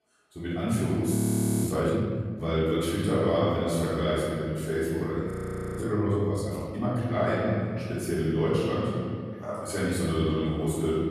so mit Anführungszeichen, weil weil Twitter war, wenn es vergleichst mit mit Facebook oder Instagram oder so, war es einfach immer klein. Speziell in Deutschland ja. ist ja nicht so eine so eine große